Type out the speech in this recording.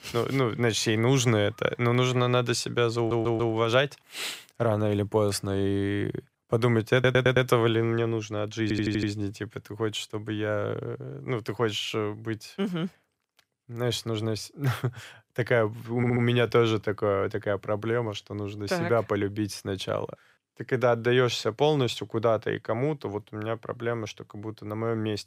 Ну, ну, значит, ей нужно это. Но нужно надо себя зауважать рано или поздно. И... Подумать, этого ли мне нужно от жизни. типа Ты хочешь, чтобы я... Ну, ты хочешь быть... Mm-hmm. Знаешь, нужно... такая У меня тоже такая, такая проблема, что нужно так. себя полюбить сначала. Ты когда отдаешься полностью куда-то и кому-то, вот у меня проблема, что как будто на моем